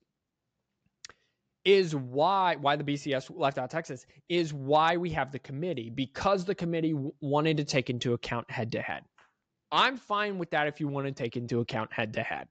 is why why the BCS left out Texas is why we have the committee because the committee w- wanted to take into account head to head i'm fine with that if you want to take into account head to head